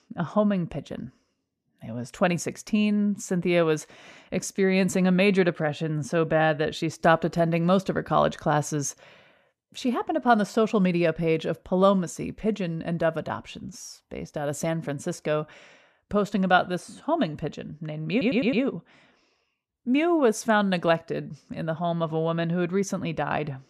a homing pigeon. It was 2016. Cynthia was experiencing a major depression so bad that she stopped attending most of her college classes. She happened upon the social media page of Palomacy Pigeon and Dove Adoptions, based out of San Francisco, posting about this homing pigeon named Mew. Mew was found neglected in the home of a woman who had recently died,